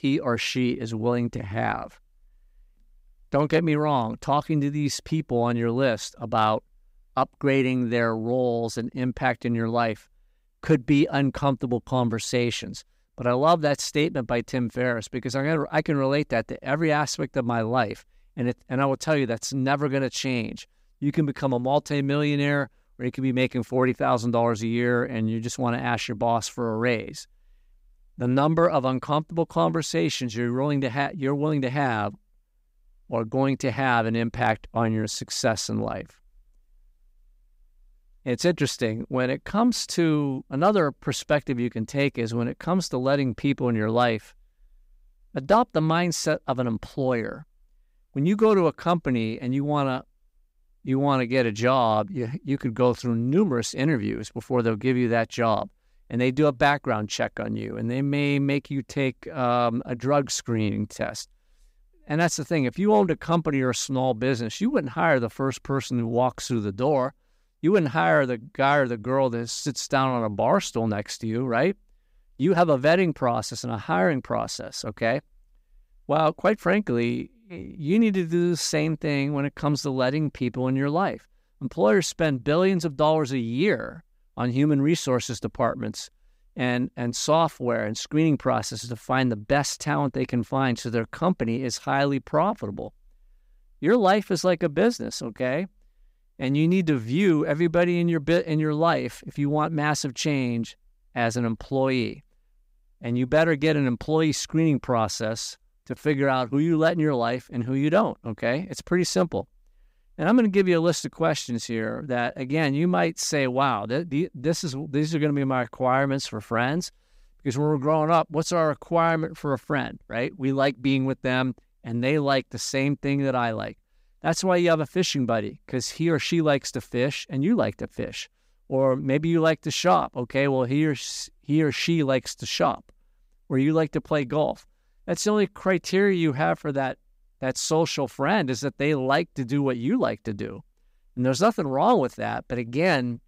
or she is willing to have. Don't get me wrong, talking to these people on your list about upgrading their roles and impact in your life could be uncomfortable conversations. But I love that statement by Tim Ferriss because I can relate that to every aspect of my life. And, it, and I will tell you, that's never going to change. You can become a multimillionaire or you can be making $40,000 a year and you just want to ask your boss for a raise. The number of uncomfortable conversations you're willing, to ha- you're willing to have are going to have an impact on your success in life. It's interesting. When it comes to another perspective you can take, is when it comes to letting people in your life adopt the mindset of an employer. When you go to a company and you want to you want to get a job, you you could go through numerous interviews before they'll give you that job. And they do a background check on you and they may make you take um, a drug screening test. And that's the thing. If you owned a company or a small business, you wouldn't hire the first person who walks through the door. You wouldn't hire the guy or the girl that sits down on a bar stool next to you, right? You have a vetting process and a hiring process, okay? Well, quite frankly, you need to do the same thing when it comes to letting people in your life. Employers spend billions of dollars a year on human resources departments and, and software and screening processes to find the best talent they can find so their company is highly profitable. Your life is like a business, okay? And you need to view everybody in your, bi- in your life if you want massive change as an employee. And you better get an employee screening process. To figure out who you let in your life and who you don't. Okay, it's pretty simple, and I'm going to give you a list of questions here. That again, you might say, "Wow, this is these are going to be my requirements for friends." Because when we're growing up, what's our requirement for a friend? Right? We like being with them, and they like the same thing that I like. That's why you have a fishing buddy because he or she likes to fish, and you like to fish, or maybe you like to shop. Okay, well he or she likes to shop, or you like to play golf. That's the only criteria you have for that that social friend is that they like to do what you like to do and there's nothing wrong with that but again